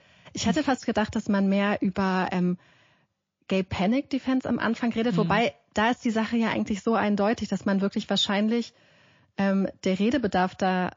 ich hätte fast gedacht, dass man mehr über ähm, Gay Panic Defense am Anfang redet. Mhm. Wobei da ist die Sache ja eigentlich so eindeutig, dass man wirklich wahrscheinlich ähm, der Redebedarf da